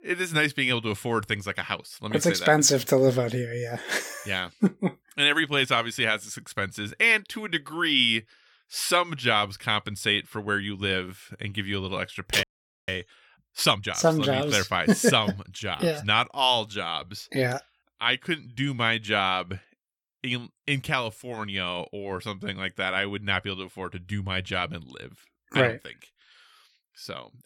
it is nice being able to afford things like a house. Let me it's say expensive that. to live out here, yeah. yeah. And every place obviously has its expenses and to a degree, some jobs compensate for where you live and give you a little extra pay. Some jobs. Some let jobs. me clarify. Some jobs. Yeah. Not all jobs. Yeah. I couldn't do my job in in California or something like that. I would not be able to afford to do my job and live. Right. I don't think. So,